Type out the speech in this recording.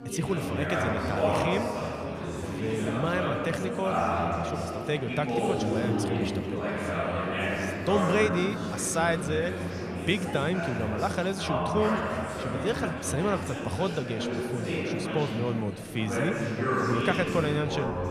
הצליחו לפרק את זה לתהליכים, ולמה הם הטכניקות, שוב, האסטרטגיות-טקטיקות, שבהן הם צריכים להשתפר. אז תום בריידי עשה את זה ביג טיים, כי הוא גם הלך על איזשהו תחום שבדרך כלל שמים עליו קצת פחות דגש בפוטבול, שהוא ספורט מאוד מאוד פיזי, אבל הוא לקח את כל העניין של